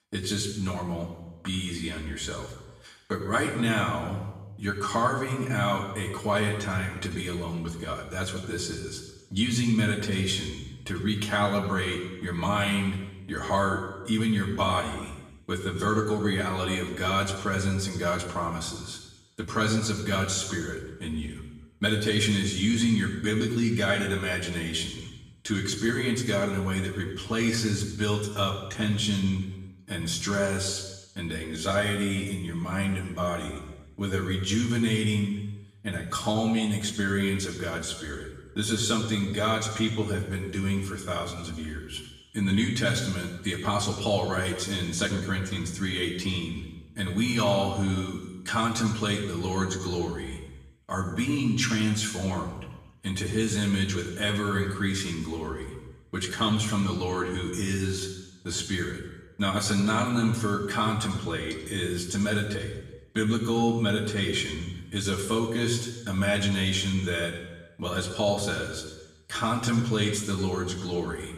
It's just normal. Be easy on yourself. But right now, you're carving out a quiet time to be alone with God. That's what this is. Using meditation to recalibrate your mind, your heart, even your body with the vertical reality of God's presence and God's promises, the presence of God's spirit in you. Meditation is using your biblically guided imagination to experience God in a way that replaces built up tension and stress and anxiety in your mind and body with a rejuvenating and a calming experience of god's spirit this is something god's people have been doing for thousands of years in the new testament the apostle paul writes in 2 corinthians 3.18 and we all who contemplate the lord's glory are being transformed into his image with ever increasing glory which comes from the lord who is the spirit now a synonym for contemplate is to meditate Biblical meditation is a focused imagination that, well, as Paul says, contemplates the Lord's glory